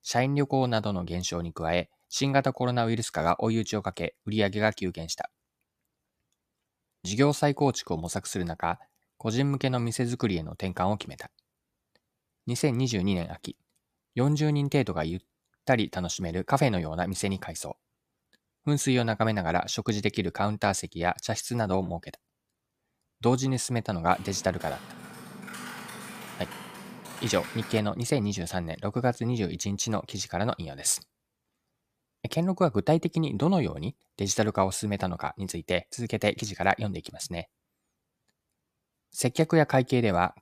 社員旅行などの減少に加え、新型コロナウイルス化が追い打ちをかけ、売り上げが急減した。事業再構築を模索する中、個人向けの店づくりへの転換を決めた。2022年秋、40人程度がゆったり楽しめるカフェのような店に改装。噴水を眺めながら食事できるカウンター席や茶室などを設けた。同時に進めたのがデジタル化だった。以上、日経の2023年6月21日の記事からの引用です。兼六は具体的にどのようにデジタル化を進めたのかについて続けて記事から読んでいきますね。接客や会計では